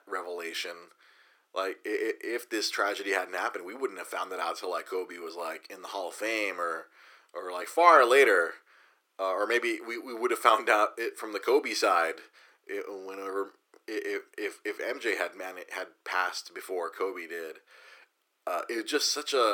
revelation. Like, if, if this tragedy hadn't happened, we wouldn't have found it out till like Kobe was like in the Hall of Fame or, or like far later, uh, or maybe we, we would have found out it from the Kobe side. It, whenever if, if if MJ had man had passed before Kobe did, uh, it's just such a.